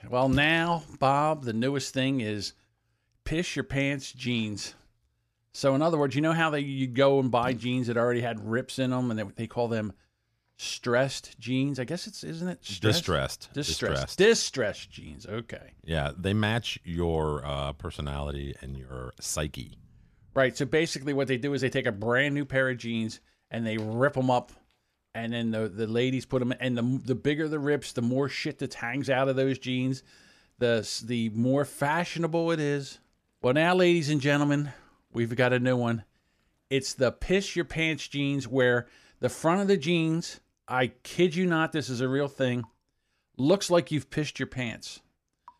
well now bob the newest thing is piss your pants jeans so in other words you know how they you go and buy jeans that already had rips in them and they, they call them stressed jeans i guess it's isn't it distressed. distressed distressed distressed jeans okay yeah they match your uh personality and your psyche right so basically what they do is they take a brand new pair of jeans and they rip them up and then the, the ladies put them, in. and the, the bigger the rips, the more shit that hangs out of those jeans, the, the more fashionable it is. Well, now, ladies and gentlemen, we've got a new one. It's the piss your pants jeans, where the front of the jeans, I kid you not, this is a real thing, looks like you've pissed your pants.